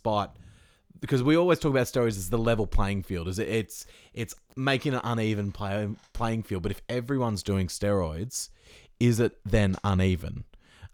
because we always talk about stories as the level playing field is it it's it's making an uneven play, playing field but if everyone's doing steroids is it then uneven